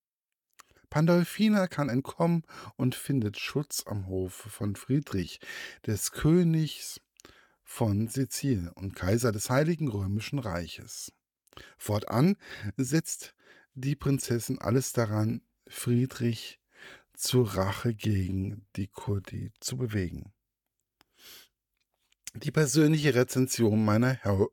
Pandolfina kann entkommen und findet Schutz am Hofe von Friedrich, des Königs von Sizil und Kaiser des Heiligen Römischen Reiches. Fortan setzt die Prinzessin alles daran, Friedrich zur Rache gegen die Kurti zu bewegen. Die persönliche Rezension meiner Hör-